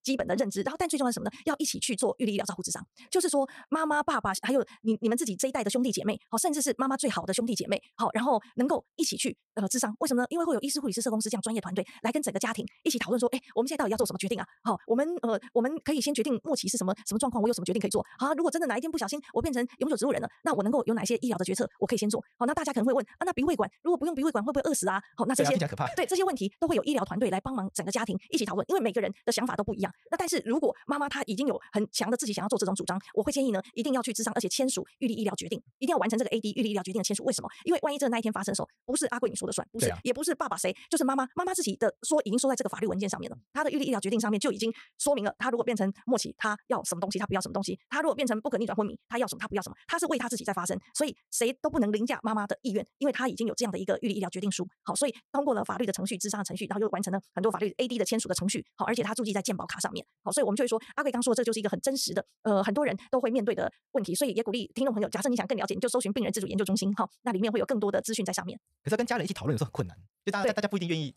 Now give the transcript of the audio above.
基本的认知，然后但最重要的是什么呢？要一起去做育力医疗照护智商，就是说妈妈、爸爸，还有你你们自己这一代的兄弟姐妹，好、哦，甚至是妈妈最好的兄弟姐妹，好、哦，然后能够一起去。呃，智商为什么呢？因为会有医师、护理师、社工师这样专业团队来跟整个家庭一起讨论说：“哎、欸，我们现在到底要做什么决定啊？”好、哦，我们呃，我们可以先决定末期是什么什么状况，我有什么决定可以做啊？如果真的哪一天不小心我变成永久植物人了，那我能够有哪一些医疗的决策我可以先做？好，那大家可能会问啊，那鼻胃管如果不用鼻胃管会不会饿死啊？好，那这些、啊、听起来可怕。对这些问题都会有医疗团队来帮忙，整个家庭一起讨论，因为每个人的想法都不一样。那但是如果妈妈她已经有很强的自己想要做这种主张，我会建议呢，一定要去知障，而且签署预立医疗决定，一定要完成这个 AD 预立医疗决定的签署。为什么？因为万一真的那一天发生的时候。不是阿贵你说的算，不是、啊，也不是爸爸谁，就是妈妈。妈妈自己的说已经说在这个法律文件上面了，他的预立医疗决定上面就已经说明了，他如果变成默契他要什么东西，他不要什么东西；他如果变成不可逆转昏迷，他要什么，他不要什么。他是为他自己在发声，所以谁都不能凌驾妈妈的意愿，因为他已经有这样的一个预立医疗决定书。好，所以。通过了法律的程序、智商的程序，然后又完成了很多法律 A D 的签署的程序，好，而且它注记在健保卡上面，好，所以我们就会说，阿贵刚,刚说的，这就是一个很真实的，呃，很多人都会面对的问题，所以也鼓励听众朋友，假设你想更了解，你就搜寻病人自主研究中心，好，那里面会有更多的资讯在上面。可是跟家人一起讨论有时候很困难，就大家大家不一定愿意